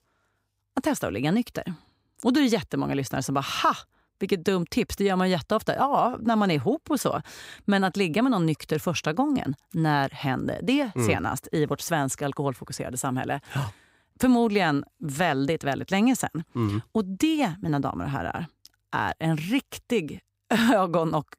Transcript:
Att testa att ligga nykter. Och då är det jättemånga lyssnare som bara “ha!” Vilket dumt tips, det gör man jätteofta. Ja, när man är ihop och så. Men att ligga med någon nykter första gången, när hände det mm. senast? I vårt svenska alkoholfokuserade samhälle? Ja. Förmodligen väldigt, väldigt länge sen. Mm. Och det, mina damer och herrar, är, är en riktig ögon och